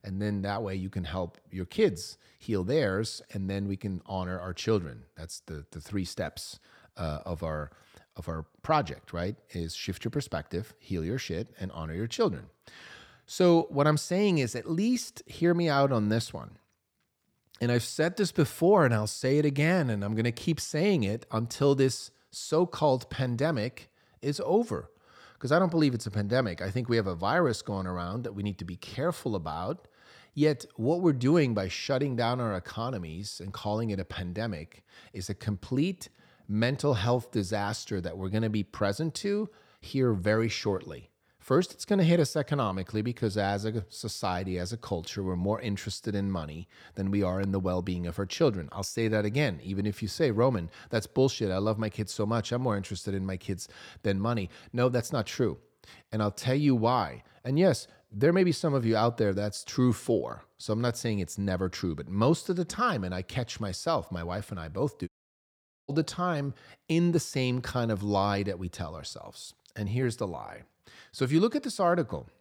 And then that way you can help your kids heal theirs. And then we can honor our children. That's the, the three steps uh, of our of our project, right? Is shift your perspective, heal your shit, and honor your children. So, what I'm saying is at least hear me out on this one. And I've said this before and I'll say it again. And I'm going to keep saying it until this so called pandemic is over. Because I don't believe it's a pandemic. I think we have a virus going around that we need to be careful about. Yet, what we're doing by shutting down our economies and calling it a pandemic is a complete mental health disaster that we're going to be present to here very shortly. First, it's going to hit us economically because as a society, as a culture, we're more interested in money than we are in the well being of our children. I'll say that again. Even if you say, Roman, that's bullshit. I love my kids so much. I'm more interested in my kids than money. No, that's not true. And I'll tell you why. And yes, there may be some of you out there that's true for. So I'm not saying it's never true, but most of the time, and I catch myself, my wife and I both do, all the time in the same kind of lie that we tell ourselves. And here's the lie. So if you look at this article,